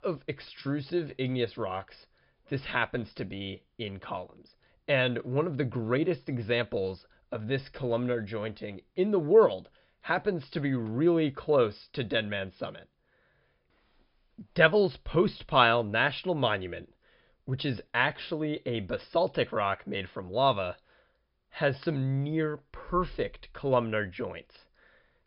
of extrusive igneous rocks, this happens to be in columns. And one of the greatest examples of this columnar jointing in the world happens to be really close to Denman Summit. Devil's Postpile National Monument which is actually a basaltic rock made from lava, has some near perfect columnar joints.